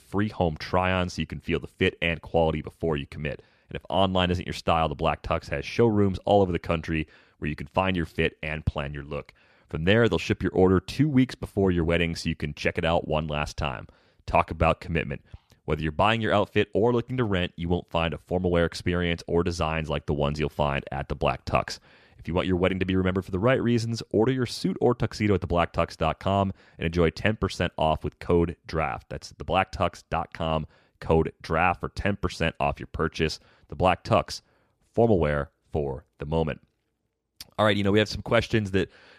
free home try on so you can feel the fit and quality before you commit. And if online isn't your style, the Black Tux has showrooms all over the country where you can find your fit and plan your look. From there, they'll ship your order two weeks before your wedding so you can check it out one last time. Talk about commitment. Whether you're buying your outfit or looking to rent, you won't find a formal wear experience or designs like the ones you'll find at the Black Tux. If you want your wedding to be remembered for the right reasons, order your suit or tuxedo at theblacktux.com and enjoy 10% off with code DRAFT. That's theblacktux.com code DRAFT for 10% off your purchase. The Black Tux formal wear for the moment. All right, you know, we have some questions that.